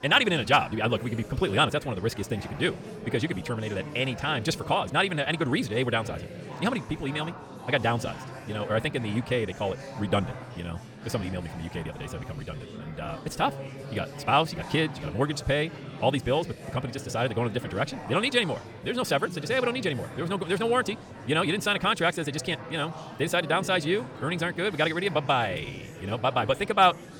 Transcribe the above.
And not even in a job. Look, if we could be completely honest, that's one of the riskiest things you can do, because you could be terminated at any time, just for cause, not even any good reason. To, hey, we're downsizing. You know How many people email me? I got downsized. You know, or I think in the UK they call it redundant. You know, because somebody emailed me from the UK the other day said I become redundant, and uh it's tough. You got spouse, you got kids, you got a mortgage to pay, all these bills, but the company just decided they're going in a different direction. They don't need you anymore. There's no severance. They just say hey, we don't need you anymore. There was no there's no warranty. You know you didn't sign a contract. Says they just can't. You know they decide to downsize you. Earnings aren't good. We gotta get rid of you. Bye bye. You know bye bye. But think about